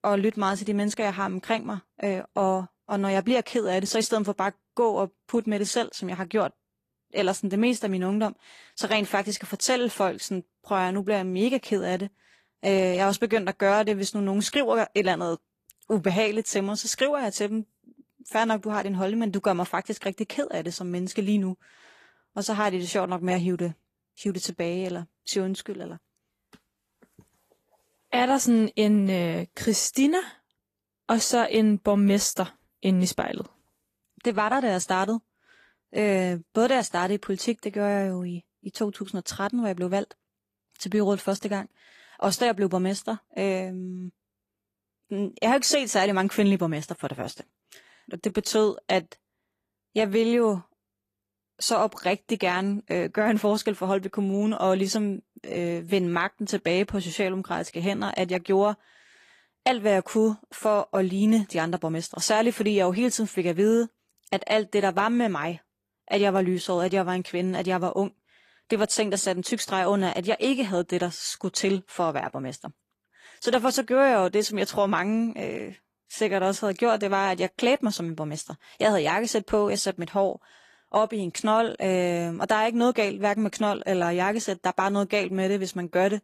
at lytte meget til de mennesker, jeg har omkring mig. Og når jeg bliver ked af det, så i stedet for bare at gå og putte med det selv, som jeg har gjort eller sådan det meste af min ungdom, så rent faktisk at fortælle folk, sådan prøv at nu bliver jeg mega ked af det. Øh, jeg har også begyndt at gøre det, hvis nu nogen skriver et eller andet ubehageligt til mig, så skriver jeg til dem, færdig nok du har din holdning, men du gør mig faktisk rigtig ked af det som menneske lige nu. Og så har de det sjovt nok med at hive det, hive det tilbage, eller sige undskyld, eller... Er der sådan en øh, Christina, og så en borgmester inde i spejlet? Det var der, da jeg startede. Øh, både da jeg startede i politik, det gjorde jeg jo i, i 2013, hvor jeg blev valgt til byrådet første gang, og så jeg blev borgmester. Øh, jeg har jo ikke set særlig mange kvindelige borgmester, for det første. Og det betød, at jeg ville jo så oprigtig gerne øh, gøre en forskel for ved kommunen, og ligesom øh, vende magten tilbage på socialdemokratiske hænder, at jeg gjorde alt, hvad jeg kunne, for at ligne de andre borgmester. Særligt fordi jeg jo hele tiden fik at vide, at alt det, der var med mig, at jeg var lyset, at jeg var en kvinde, at jeg var ung. Det var ting, der satte en tyk streg under, at jeg ikke havde det, der skulle til for at være borgmester. Så derfor så gjorde jeg jo det, som jeg tror, mange øh, sikkert også havde gjort, det var, at jeg klædte mig som en borgmester. Jeg havde jakkesæt på, jeg satte mit hår op i en knold, øh, og der er ikke noget galt, hverken med knold eller jakkesæt. Der er bare noget galt med det, hvis man gør det